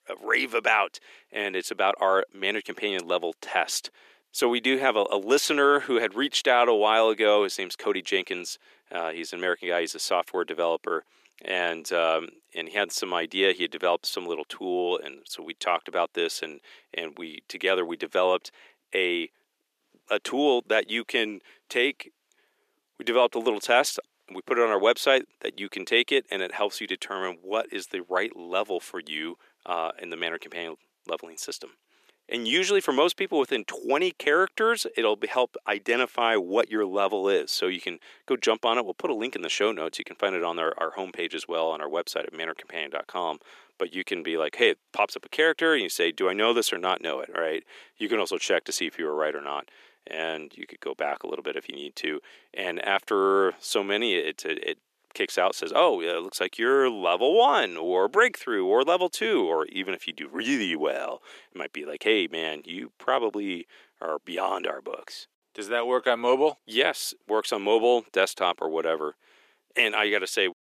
a rave about, and it's about our Managed Companion level test. So we do have a, a listener who had reached out a while ago. His name's Cody Jenkins. Uh, he's an American guy. He's a software developer, and um, and he had some idea. He had developed some little tool, and so we talked about this, and and we together we developed a a tool that you can take. We developed a little test. We put it on our website that you can take it, and it helps you determine what is the right level for you uh, in the Manner Companion leveling system. And usually, for most people within 20 characters, it'll be help identify what your level is. So you can go jump on it. We'll put a link in the show notes. You can find it on our, our homepage as well on our website at manorcompanion.com. But you can be like, hey, it pops up a character, and you say, Do I know this or not know it? Right? You can also check to see if you were right or not. And you could go back a little bit if you need to. And after so many it it kicks out, says, Oh, it looks like you're level one or breakthrough or level two or even if you do really well, it might be like, Hey man, you probably are beyond our books. Does that work on mobile? Yes. Works on mobile, desktop or whatever. And I got to say,